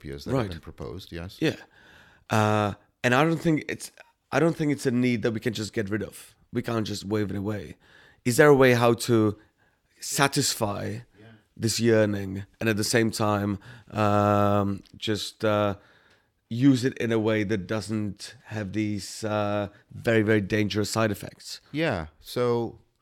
that right. have been proposed. Yes, yeah, uh, and I don't think it's I don't think it's a need that we can just get rid of. We can't just wave it away. Is there a way how to satisfy this yearning and at the same time um, just uh, use it in a way that doesn't have these uh, very, very dangerous side effects? Yeah. So